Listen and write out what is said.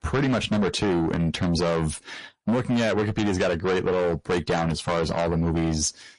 pretty much number two in terms of. I'm looking at Wikipedia's got a great little breakdown as far as all the movies